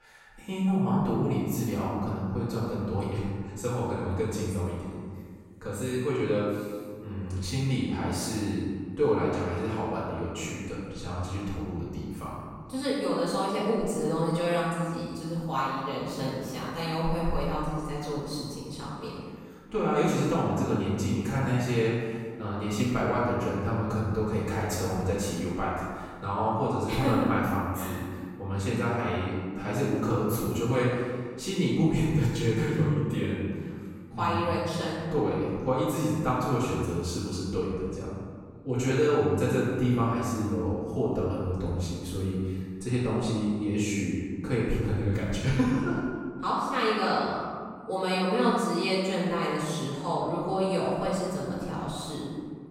，诶那我好像读物理治疗可能会赚更多耶，生活可能会更轻松一点。可是会觉得，嗯，心理还是对我来讲还是好玩的、有趣的，想要继续投入的地方。就是有的时候一些物质的东西就会让自己就是怀疑人生一下，但又会回到自己在做的事情上面。对啊，尤其是到我们这个年纪，你看那些。嗯，年薪百万的人，他们可能都可以开车，我们在骑 U bike，然后或者是他们买房子，我们现在还还是无可阻，就会心里不免的觉得有一点怀、嗯、疑人生，对，怀疑自己的当初的选择是不是对的，这样，我觉得我们在这地方还是有获得很多东西，所以这些东西也许可以平衡那个感觉。好，下一个。我们有没有职业倦怠的时候？如果有，会是怎么调试